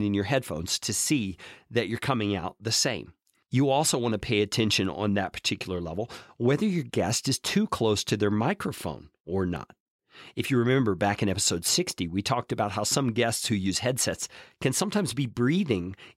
in your headphones to see that you're coming out the same. You also want to pay attention on that particular level, whether your guest is too close to their microphone or not. If you remember back in episode 60, we talked about how some guests who use headsets can sometimes be breathing